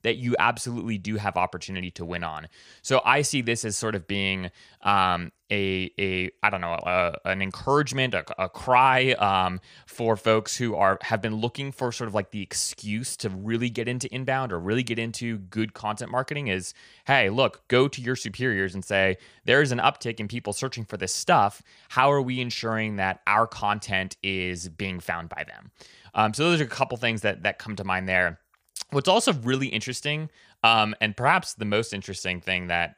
that you absolutely do have opportunity to win on. So I see this as sort of being. Um, a a, I don't know, a, an encouragement, a, a cry um, for folks who are have been looking for sort of like the excuse to really get into inbound or really get into good content marketing is, hey, look, go to your superiors and say there is an uptick in people searching for this stuff. How are we ensuring that our content is being found by them? Um, so those are a couple things that that come to mind there. What's also really interesting, um, and perhaps the most interesting thing that